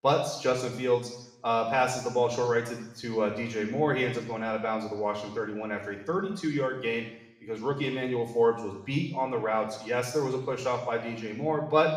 But Justin Fields uh, passes the ball short right to, to uh, DJ Moore. He ends up going out of bounds with the Washington 31 after a 32 yard gain because rookie Emmanuel Forbes was beat on the routes. Yes, there was a push off by DJ Moore, but